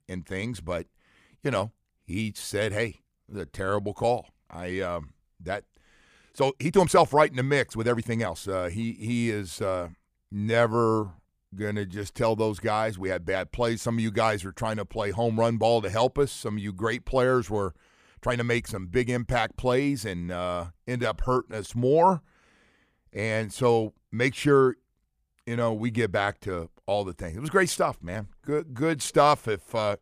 and things, but you know, he said, "Hey, it was a terrible call." I um uh, that. So he threw himself right in the mix with everything else. Uh, he he is uh, never gonna just tell those guys we had bad plays some of you guys are trying to play home run ball to help us some of you great players were trying to make some big impact plays and uh end up hurting us more and so make sure you know we get back to all the things it was great stuff man good good stuff if uh